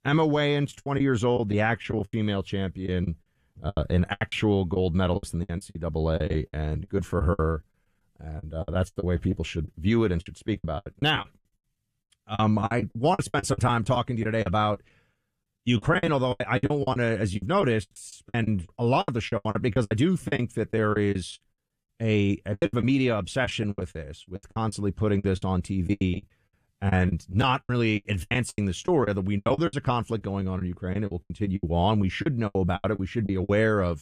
Emma Wayant, 20 years old, the actual female champion, uh, an actual gold medalist in the NCAA, and good for her and uh, that's the way people should view it and should speak about it. now, um, i want to spend some time talking to you today about ukraine, although I, I don't want to, as you've noticed, spend a lot of the show on it because i do think that there is a, a bit of a media obsession with this, with constantly putting this on tv and not really advancing the story that we know there's a conflict going on in ukraine. it will continue on. we should know about it. we should be aware of